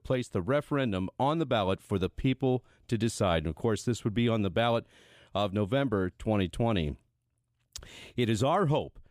place the referendum on the ballot for the people to decide. And of course, this would be on the ballot of November 2020. It is our hope